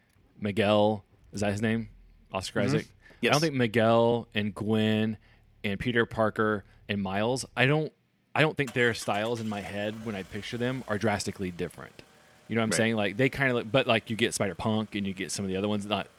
Miguel is that his name Oscar mm-hmm. Isaac. Yes. I don't think Miguel and Gwen and Peter Parker and Miles. I don't. I don't think their styles in my head when I picture them are drastically different. You know what I'm saying? Like they kind of look, but like you get Spider Punk and you get some of the other ones. Not